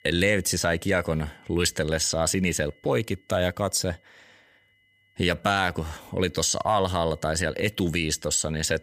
Levitsi sai kiekon luistellessaan sinisellä poikittaa ja katse ja pää, kun oli tuossa alhaalla tai siellä etuviistossa, niin se